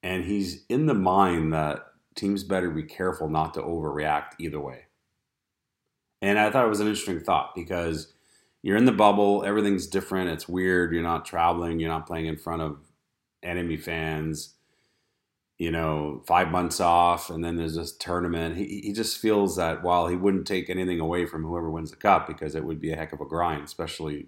And he's in the mind that teams better be careful not to overreact either way. And I thought it was an interesting thought because you're in the bubble, everything's different, it's weird, you're not traveling, you're not playing in front of. Enemy fans, you know, five months off, and then there's this tournament. He, he just feels that while he wouldn't take anything away from whoever wins the cup because it would be a heck of a grind, especially,